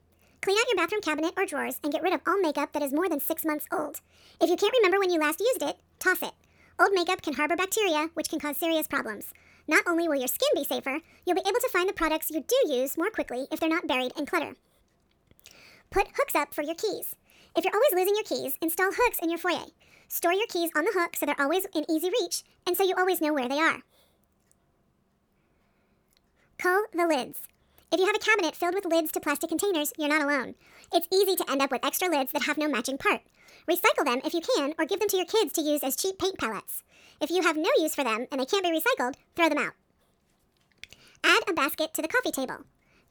Clean out your bathroom cabinet or drawers and get rid of all makeup that is more than six months old. If you can't remember when you last used it, toss it. Old makeup can harbor bacteria, which can cause serious problems. Not only will your skin be safer, you'll be able to find the products you do use more quickly if they're not buried in clutter. Put hooks up for your keys. If you're always losing your keys, install hooks in your foyer. Store your keys on the hook so they're always in easy reach and so you always know where they are. Cull the lids. If you have a cabinet filled with lids to plastic containers, you're not alone. It's easy to end up with extra lids that have no matching parts. Recycle them if you can or give them to your kids to use as cheap paint palettes. If you have no use for them and they can't be recycled, throw them out. Add a basket to the coffee table.